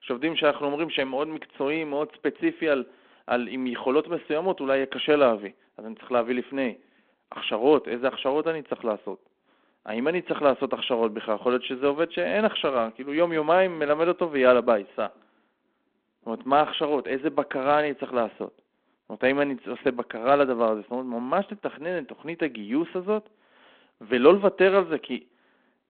עובדים שאנחנו אומרים שהם מאוד מקצועיים, מאוד ספציפי על, על... עם יכולות מסוימות, אולי יהיה קשה להביא. אז אני צריך להביא לפני. הכשרות, איזה הכשרות אני צריך לעשות. האם אני צריך לעשות הכשרות בכלל? יכול להיות שזה עובד שאין הכשרה. כאילו יום-יומיים מלמד אותו ויאללה, ביי, סע. זאת אומרת, מה ההכשרות? איזה בקרה אני צריך לעשות? זאת אומרת, האם אני עושה בקרה לדבר הזה? זאת אומרת, ממש לתכנן את תוכנית הגיוס הזאת ולא לוותר על זה כי